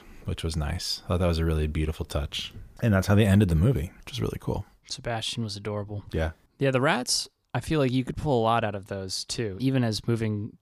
which was nice. I thought that was a really beautiful touch, and that's how they ended the movie, which was really cool. Sebastian was adorable. Yeah, yeah, the rats. I feel like you could pull a lot out of those too, even as moving